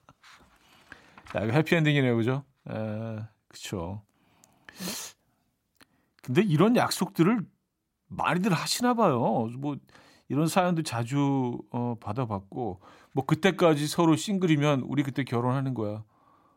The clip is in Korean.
야, 이거 해피엔딩이네요. 그죠 에, 그렇죠. 근데 이런 약속들을 많이들 하시나봐요. 뭐 이런 사연도 자주 어, 받아봤고, 뭐 그때까지 서로 싱글이면 우리 그때 결혼하는 거야.